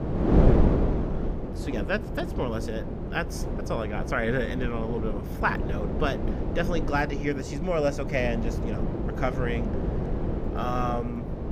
Um, uh, so yeah, that's, that's more or less it. That's, that's all I got. Sorry, I ended on a little bit of a flat note, but definitely glad to hear that she's more or less okay and just, you know, recovering. Um,